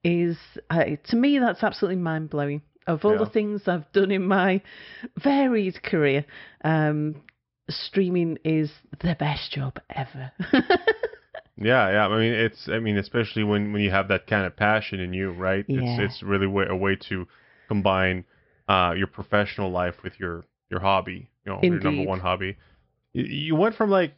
is uh, to me, that's absolutely mind blowing. Of all yeah. the things I've done in my varied career, um, streaming is the best job ever. yeah, yeah. I mean, it's, I mean, especially when, when you have that kind of passion in you, right? Yeah. It's it's really wa- a way to combine uh, your professional life with your, your hobby. You know, your number one hobby you went from like